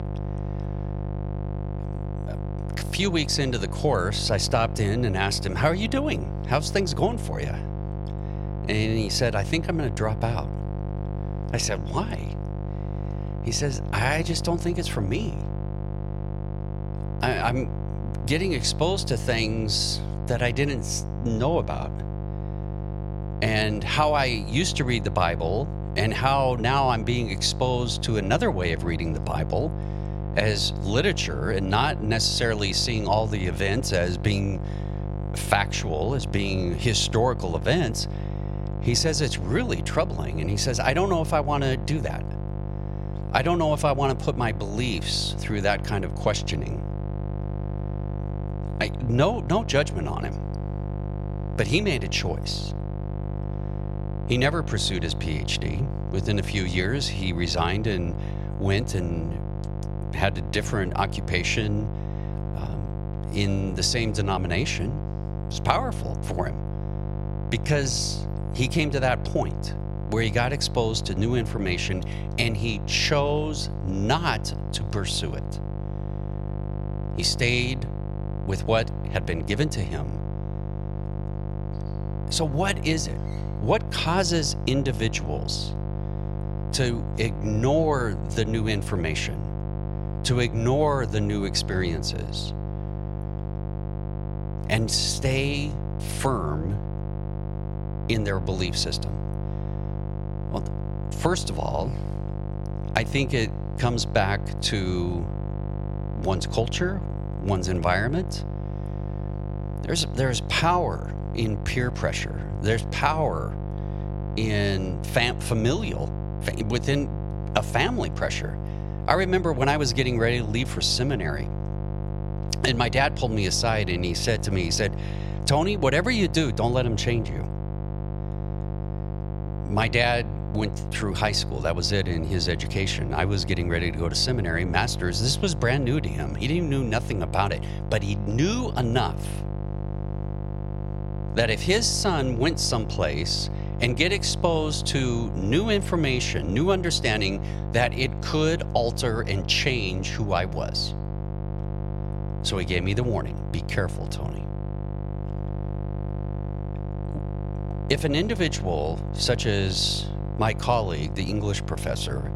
A few weeks into the course, I stopped in and asked him, How are you doing? How's things going for you? And he said, I think I'm going to drop out. I said, Why? He says, I just don't think it's for me. I, I'm getting exposed to things that I didn't know about. And how I used to read the Bible, and how now I'm being exposed to another way of reading the Bible as literature and not necessarily seeing all the events as being factual as being historical events he says it's really troubling and he says i don't know if i want to do that i don't know if i want to put my beliefs through that kind of questioning I, no no judgment on him but he made a choice he never pursued his phd within a few years he resigned and went and had a different occupation um, in the same denomination it was powerful for him because he came to that point where he got exposed to new information and he chose not to pursue it he stayed with what had been given to him so what is it what causes individuals to ignore the new information to ignore the new experiences and stay firm in their belief system. Well, first of all, I think it comes back to one's culture, one's environment. There's, there's power in peer pressure, there's power in fam- familial, within a family pressure. I remember when I was getting ready to leave for seminary, and my dad pulled me aside and he said to me, he said, "Tony, whatever you do, don't let him change you." My dad went through high school. That was it in his education. I was getting ready to go to seminary. Masters, this was brand new to him. He didn't even know nothing about it, but he knew enough that if his son went someplace, and get exposed to new information, new understanding that it could alter and change who I was. So he gave me the warning be careful, Tony. If an individual, such as my colleague, the English professor,